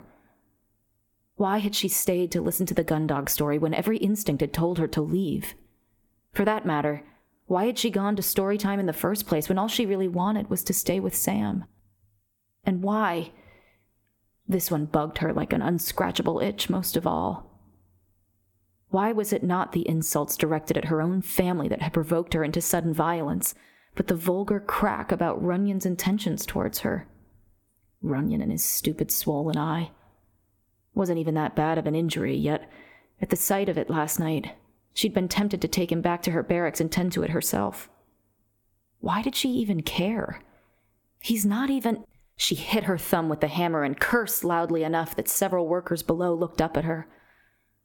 why had she stayed to listen to the gun dog story when every instinct had told her to leave for that matter why had she gone to story time in the first place when all she really wanted was to stay with sam and why this one bugged her like an unscratchable itch most of all why was it not the insults directed at her own family that had provoked her into sudden violence, but the vulgar crack about Runyon's intentions towards her? Runyon and his stupid, swollen eye. Wasn't even that bad of an injury, yet, at the sight of it last night, she'd been tempted to take him back to her barracks and tend to it herself. Why did she even care? He's not even. She hit her thumb with the hammer and cursed loudly enough that several workers below looked up at her.